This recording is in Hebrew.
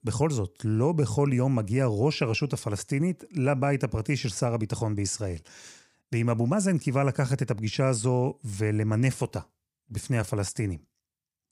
בכל זאת, לא בכל יום מגיע ראש הרשות הפלסטינית לבית הפרטי של שר הביטחון בישראל. ואם אבו מאזן קיווה לקחת את הפגישה הזו ולמנף אותה בפני הפלסטינים,